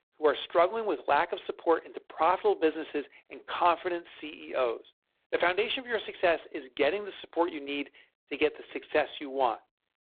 who are struggling with lack of support into profitable businesses and confident CEOs. The foundation for your success is getting the support you need to get the success you want.